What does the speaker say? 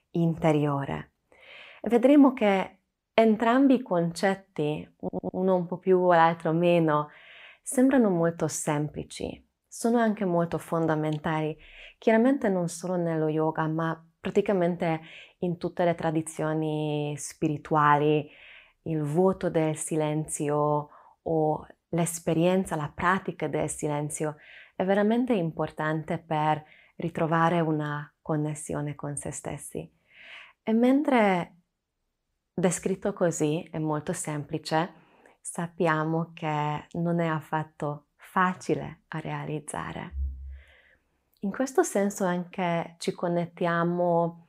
interiore. E vedremo che. Entrambi i concetti, uno un po' più o l'altro meno, sembrano molto semplici, sono anche molto fondamentali. Chiaramente non solo nello yoga, ma praticamente in tutte le tradizioni spirituali, il vuoto del silenzio o l'esperienza, la pratica del silenzio è veramente importante per ritrovare una connessione con se stessi. E mentre Descritto così è molto semplice, sappiamo che non è affatto facile a realizzare. In questo senso anche ci connettiamo